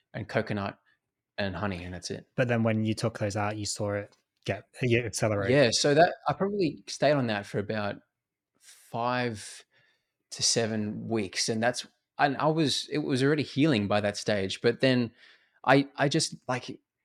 and coconut and honey, and that's it. But then when you took those out, you saw it get, get accelerated. Yeah. So that I probably stayed on that for about five to seven weeks. And that's and I was it was already healing by that stage. But then I I just like